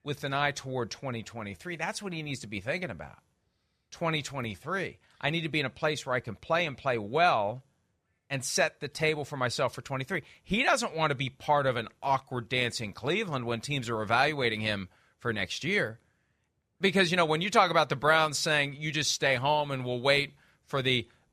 with an eye toward 2023, that's what he needs to be thinking about. 2023. I need to be in a place where I can play and play well and set the table for myself for 23 he doesn't want to be part of an awkward dance in cleveland when teams are evaluating him for next year because you know when you talk about the browns saying you just stay home and we'll wait for the